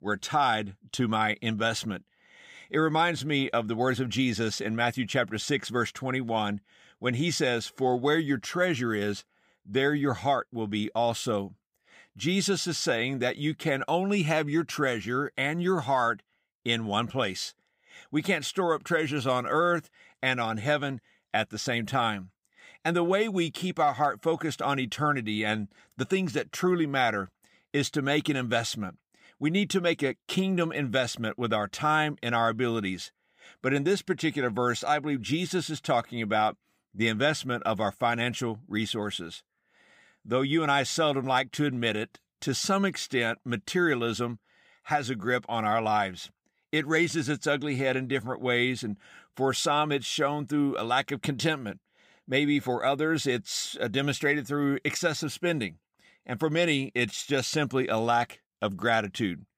were tied to my investment it reminds me of the words of jesus in matthew chapter 6 verse 21 when he says for where your treasure is there your heart will be also jesus is saying that you can only have your treasure and your heart in one place we can't store up treasures on earth and on heaven at the same time and the way we keep our heart focused on eternity and the things that truly matter is to make an investment. We need to make a kingdom investment with our time and our abilities. But in this particular verse, I believe Jesus is talking about the investment of our financial resources. Though you and I seldom like to admit it, to some extent, materialism has a grip on our lives. It raises its ugly head in different ways, and for some, it's shown through a lack of contentment. Maybe for others, it's demonstrated through excessive spending. And for many, it's just simply a lack of gratitude.